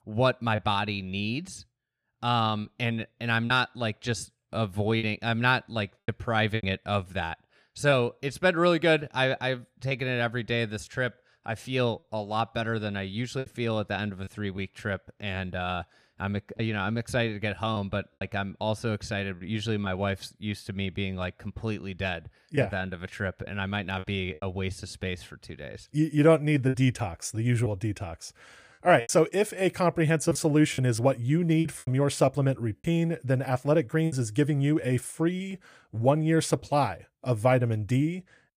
what my body needs. Um, and, and I'm not like just avoiding, I'm not like depriving it of that. So it's been really good. I, I've taken it every day of this trip. I feel a lot better than I usually feel at the end of a three week trip, and uh, I'm you know I'm excited to get home. But like I'm also excited. Usually, my wife's used to me being like completely dead yeah. at the end of a trip, and I might not be a waste of space for two days. You don't need the detox. The usual detox all right so if a comprehensive solution is what you need from your supplement routine then athletic greens is giving you a free one-year supply of vitamin d